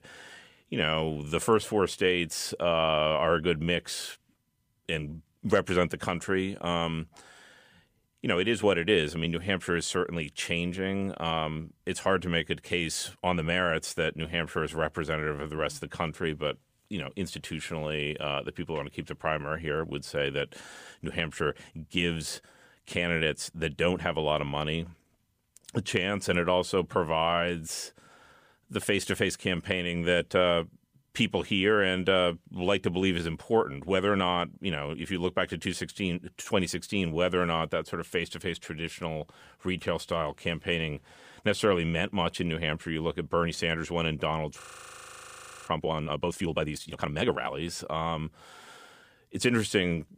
you know, the first four states uh, are a good mix and represent the country. Um, you know, it is what it is. I mean, New Hampshire is certainly changing. Um, it's hard to make a case on the merits that New Hampshire is representative of the rest of the country, but you know, institutionally, uh, the people who want to keep the primary here would say that New Hampshire gives candidates that don't have a lot of money a chance and it also provides the face-to-face campaigning that uh, people here and uh, like to believe is important whether or not you know if you look back to 2016 whether or not that sort of face-to-face traditional retail style campaigning necessarily meant much in new hampshire you look at bernie sanders one and donald trump one uh, both fueled by these you know kind of mega rallies um, it's interesting,